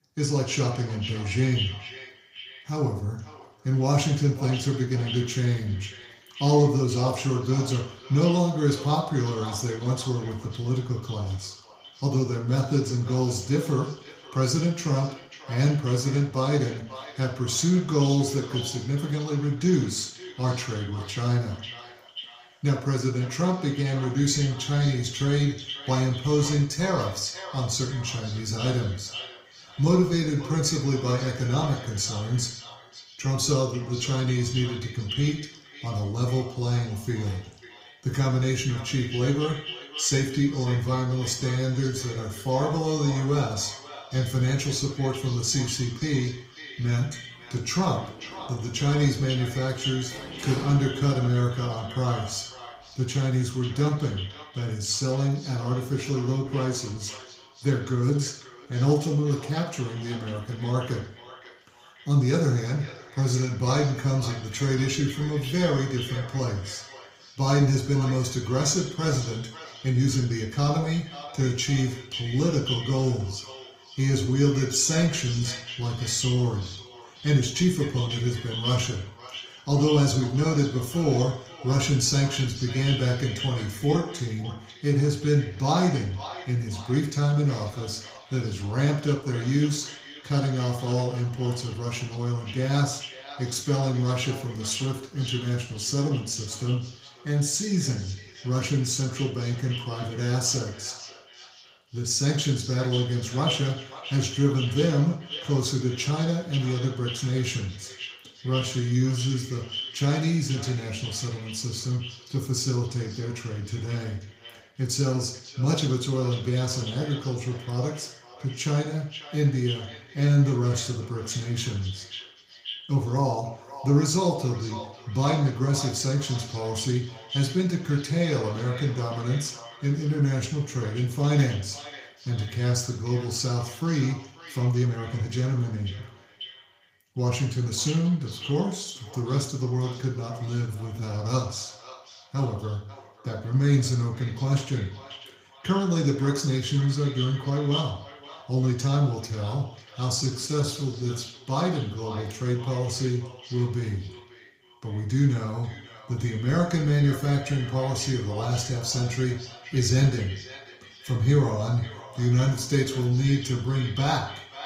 is like shopping in Beijing. However, in Washington, things are beginning to change. All of those offshore goods are no longer as popular as they once were with the political class. Although their methods and goals differ, President Trump and President Biden have pursued goals that could significantly reduce our trade with China. Now, President Trump began reducing Chinese trade by imposing tariffs on certain Chinese items. Motivated principally by economic concerns, Trump saw that the Chinese needed to compete on a level playing field. The combination of cheap labor, safety or environmental standards that are far below the U.S., and financial support from the CCP meant to Trump that the Chinese manufacturers could undercut America on price. The Chinese were dumping, that is, selling at artificially low prices, their goods and ultimately capturing the American market. On the other hand, President Biden comes at the trade issue from a very different place. Biden has been the most aggressive president in using the economy to achieve political goals. He has wielded sanctions like a sword, and his chief opponent has been Russia. Although, as we've noted before, Russian sanctions began back in 2014, it has been Biden in his brief time in office that has ramped up their use. Cutting off all imports of Russian oil and gas, expelling Russia from the swift international settlement system, and seizing Russian central bank and private assets. This sanctions battle against Russia has driven them closer to China and the other BRICS nations. Russia uses the Chinese international settlement system to facilitate their trade today. It sells much of its oil and gas and agricultural products to China, India, and the rest of the brics nations overall the result of the biden aggressive sanctions policy has been to curtail american dominance in international trade and finance and to cast the global south free from the american hegemony washington assumed of course that the rest of the world could not live without us however that remains an open question currently the brics nations are doing quite well only time will tell how successful this biden global trade policy will be but we do know that the american manufacturing policy of the last half century is ending from here on the united states will need to bring back